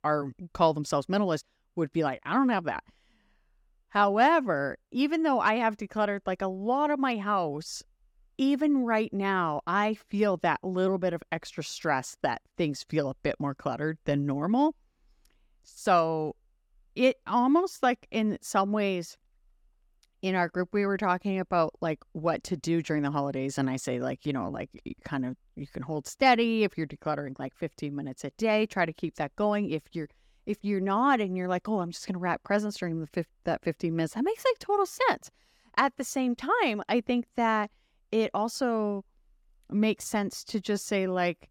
are who call themselves minimalists would be like, I don't have that. However, even though I have decluttered like a lot of my house, even right now, I feel that little bit of extra stress that things feel a bit more cluttered than normal. So it almost like in some ways, in our group, we were talking about like what to do during the holidays. And I say, like, you know, like you kind of you can hold steady if you're decluttering like 15 minutes a day, try to keep that going. If you're if you're not and you're like, oh, I'm just going to wrap presents during the f- that 15 minutes, that makes like total sense. At the same time, I think that it also makes sense to just say like,